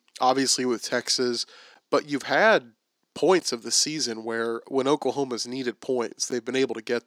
obviously with texas but you've had points of the season where when oklahoma's needed points they've been able to get